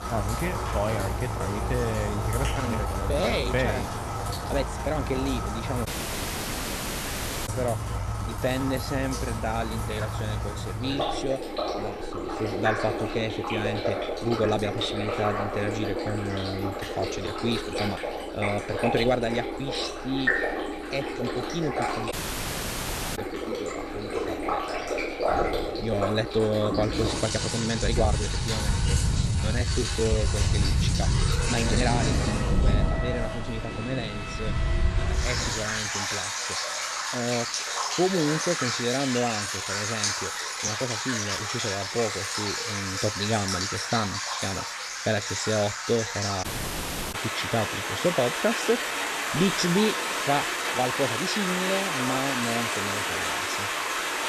anche poi anche tramite l'integrazione Android con altri certo. eventi. però anche lì diciamo vedere, però. Dipende sempre dall'integrazione col servizio, dal, dal fatto che effettivamente Google abbia la possibilità di interagire con uh, l'interfaccia di acquisto. Insomma, uh, per quanto riguarda gli acquisti, è più, un pochino più complicato quello che Google ha voluto far credere. Io ho letto qualcos- qualche approfondimento a riguardo ed effettivamente non è tutto quel che luccica, ma in generale comunque avere una funzionalità come Lens. Uh, è sicuramente un plus. Uh, c- comunque, considerando anche, per esempio, una cosa simile uscita da poco su un top di gamma di quest'anno che si chiama Galaxy S8, sarà dispositivo più citato di questo podcast. Bixby fa qualcosa di simile, ma non come lo fa Lens.